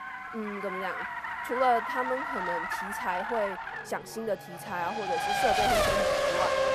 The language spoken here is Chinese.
，嗯，怎么讲？除了他们可能题材会想新的题材啊，或者是设备会升级之外